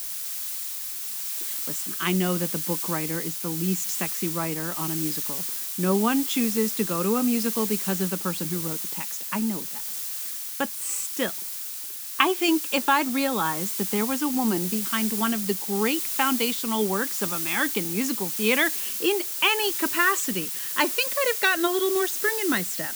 Listen, I know that the book writer is the least sexy writer on a musical. No one chooses to go to a musical because of the person who wrote the text. I know that. But still, I think if I'd realized that there was a woman behind one of the great foundational works of American musical theater in any capacity, I think I'd have gotten a little more spring in my